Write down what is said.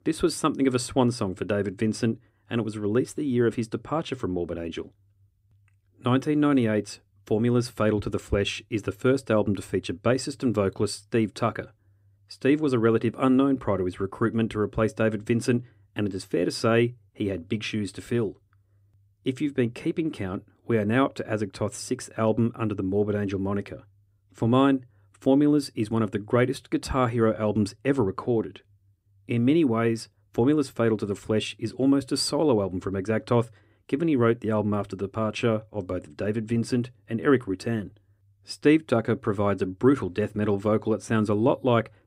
This was something of a swan song for David Vincent, and it was released the year of his departure from Morbid Angel. 1998's Formula's Fatal to the Flesh is the first album to feature bassist and vocalist Steve Tucker. Steve was a relative unknown prior to his recruitment to replace David Vincent, and it is fair to say he had big shoes to fill. If you've been keeping count, we are now up to Azagtoth's sixth album under the Morbid Angel moniker. For mine, Formula's is one of the greatest guitar hero albums ever recorded. In many ways, Formula's Fatal to the Flesh is almost a solo album from Azagtoth given he wrote the album after the departure of both david vincent and eric rutan steve tucker provides a brutal death metal vocal that sounds a lot like